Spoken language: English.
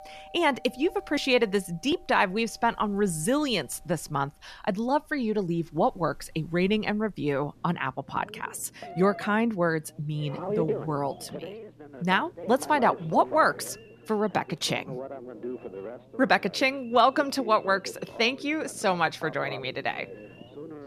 And if you've appreciated this deep dive we've spent on resilience this month, I'd love for you to leave What Works a rating and review on Apple Podcasts. Your kind words mean the world to me. Now, let's find out what works for Rebecca Ching. Rebecca Ching, welcome to What Works. Thank you so much for joining me today.